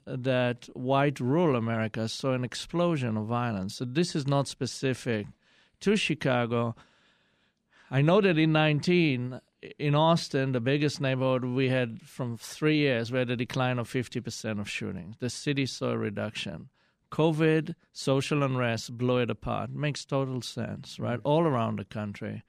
that white rural America saw an explosion of violence. So, this is not specific to Chicago. I know that in 19, in Austin, the biggest neighborhood we had from three years, we had a decline of 50% of shootings. The city saw a reduction. COVID, social unrest blew it apart. It makes total sense, right? Mm-hmm. All around the country.